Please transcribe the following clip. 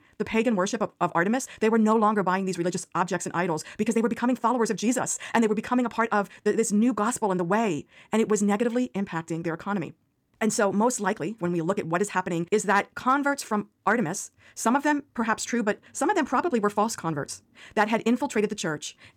the pagan worship of, of Artemis. They were no longer buying these religious objects and idols because they were becoming followers of Jesus and they were becoming a part of the, this new gospel and the way. And it was negatively impacting their economy. And so, most likely, when we look at what is happening, is that converts from Artemis, some of them perhaps true, but some of them probably were false converts that had infiltrated the church.